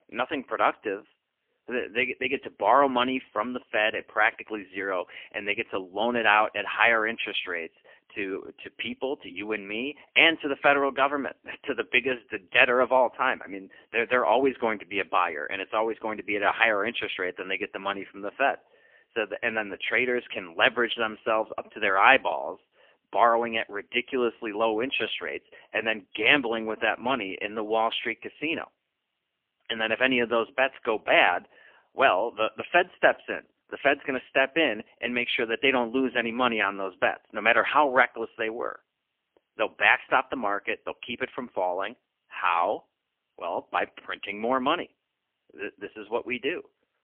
nothing productive. They get to borrow money from the Fed at practically zero and they get to loan it out at higher interest rates to to people, to you and me, and to the federal government, to the biggest debtor of all time. I mean, they're, they're always going to be a buyer and it's always going to be at a higher interest rate than they get the money from the Fed. So, the, And then the traders can leverage themselves up to their eyeballs, borrowing at ridiculously low interest rates and then gambling with that money in the Wall Street casino. And then, if any of those bets go bad, well, the, the Fed steps in. The Fed's going to step in and make sure that they don't lose any money on those bets, no matter how reckless they were. They'll backstop the market, they'll keep it from falling. How? Well, by printing more money. Th- this is what we do.